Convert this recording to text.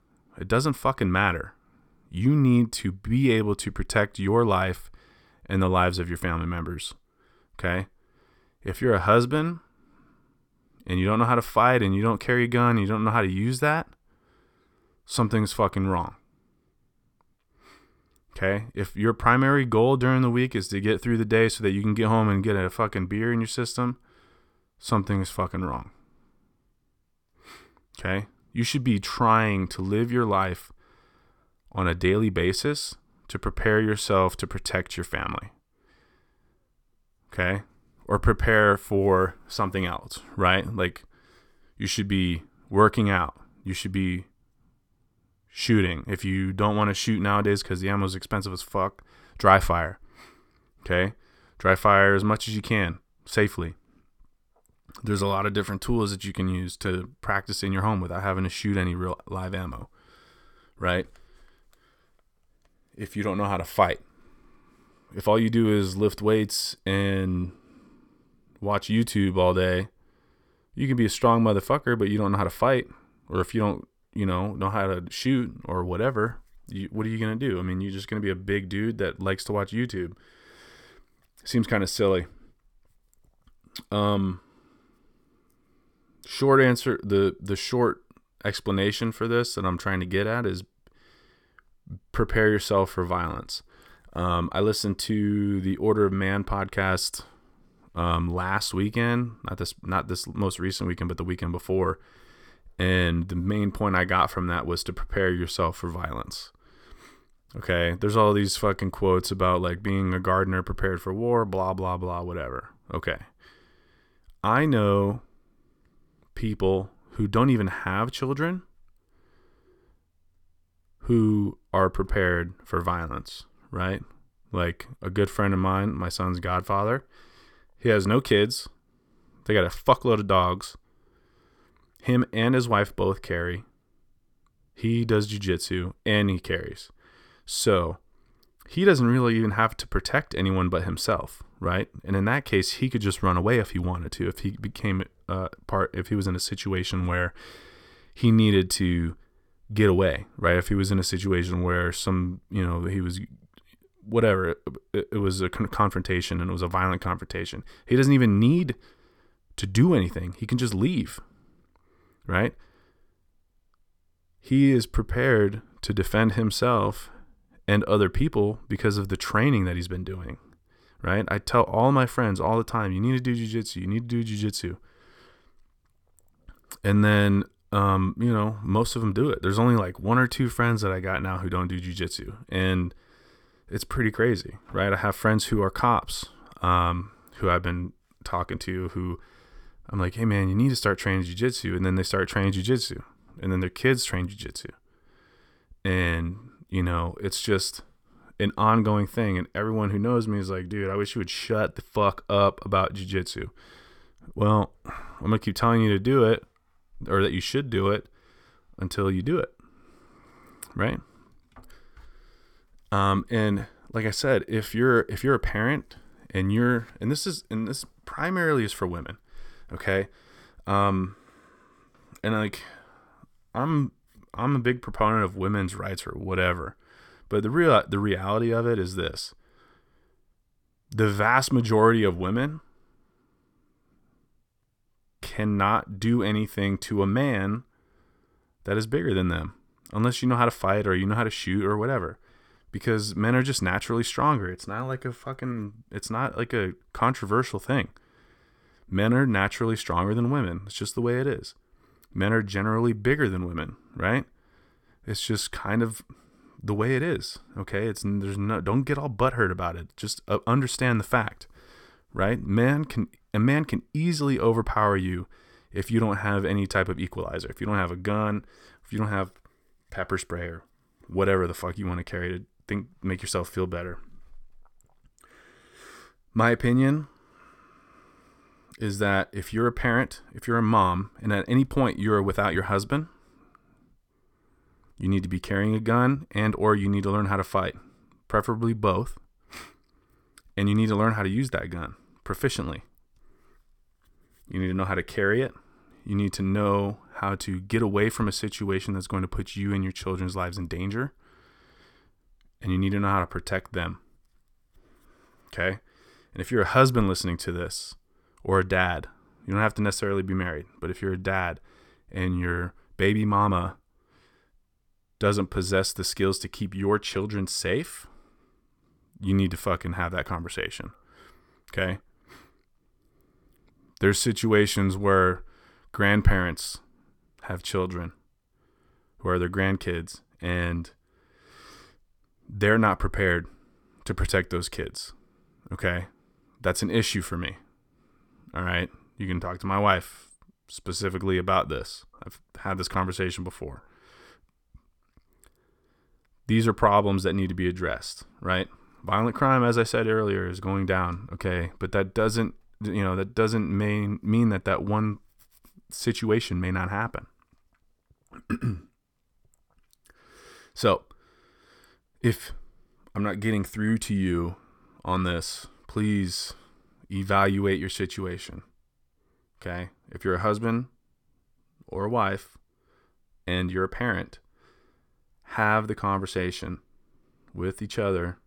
it doesn't fucking matter. You need to be able to protect your life and the lives of your family members, okay? If you're a husband, and you don't know how to fight and you don't carry a gun, and you don't know how to use that, something's fucking wrong. Okay? If your primary goal during the week is to get through the day so that you can get home and get a fucking beer in your system, something is fucking wrong. Okay? You should be trying to live your life on a daily basis to prepare yourself to protect your family. Okay? Or prepare for something else, right? Like, you should be working out. You should be shooting. If you don't want to shoot nowadays because the ammo is expensive as fuck, dry fire. Okay? Dry fire as much as you can safely. There's a lot of different tools that you can use to practice in your home without having to shoot any real live ammo, right? If you don't know how to fight, if all you do is lift weights and watch YouTube all day. You can be a strong motherfucker but you don't know how to fight or if you don't, you know, know how to shoot or whatever, you, what are you going to do? I mean, you're just going to be a big dude that likes to watch YouTube. Seems kind of silly. Um short answer, the the short explanation for this that I'm trying to get at is prepare yourself for violence. Um, I listen to the Order of Man podcast. Um, last weekend, not this not this most recent weekend, but the weekend before. And the main point I got from that was to prepare yourself for violence. Okay? There's all these fucking quotes about like being a gardener prepared for war, blah blah blah, whatever. Okay. I know people who don't even have children who are prepared for violence, right? Like a good friend of mine, my son's godfather, he has no kids. They got a fuckload of dogs. Him and his wife both carry. He does jujitsu and he carries, so he doesn't really even have to protect anyone but himself, right? And in that case, he could just run away if he wanted to. If he became a part, if he was in a situation where he needed to get away, right? If he was in a situation where some, you know, he was whatever it was a confrontation and it was a violent confrontation. He doesn't even need to do anything. He can just leave. Right. He is prepared to defend himself and other people because of the training that he's been doing. Right. I tell all my friends all the time, you need to do jujitsu, you need to do jujitsu. And then, um, you know, most of them do it. There's only like one or two friends that I got now who don't do jujitsu. And, it's pretty crazy, right? I have friends who are cops um, who I've been talking to who I'm like, hey, man, you need to start training jujitsu. And then they start training jujitsu. And then their kids train jujitsu. And, you know, it's just an ongoing thing. And everyone who knows me is like, dude, I wish you would shut the fuck up about jujitsu. Well, I'm going to keep telling you to do it or that you should do it until you do it, right? Um, and like i said if you're if you're a parent and you're and this is and this primarily is for women okay um and like i'm i'm a big proponent of women's rights or whatever but the real the reality of it is this the vast majority of women cannot do anything to a man that is bigger than them unless you know how to fight or you know how to shoot or whatever Because men are just naturally stronger. It's not like a fucking. It's not like a controversial thing. Men are naturally stronger than women. It's just the way it is. Men are generally bigger than women, right? It's just kind of the way it is. Okay. It's there's no. Don't get all butthurt about it. Just understand the fact, right? Man can a man can easily overpower you if you don't have any type of equalizer. If you don't have a gun. If you don't have pepper spray or whatever the fuck you want to carry to think make yourself feel better. My opinion is that if you're a parent, if you're a mom and at any point you're without your husband, you need to be carrying a gun and or you need to learn how to fight, preferably both, and you need to learn how to use that gun proficiently. You need to know how to carry it. You need to know how to get away from a situation that's going to put you and your children's lives in danger. And you need to know how to protect them. Okay. And if you're a husband listening to this or a dad, you don't have to necessarily be married, but if you're a dad and your baby mama doesn't possess the skills to keep your children safe, you need to fucking have that conversation. Okay. There's situations where grandparents have children who are their grandkids and. They're not prepared to protect those kids. Okay. That's an issue for me. All right. You can talk to my wife specifically about this. I've had this conversation before. These are problems that need to be addressed, right? Violent crime, as I said earlier, is going down. Okay. But that doesn't, you know, that doesn't mean, mean that that one situation may not happen. so, if I'm not getting through to you on this, please evaluate your situation. Okay? If you're a husband or a wife and you're a parent, have the conversation with each other,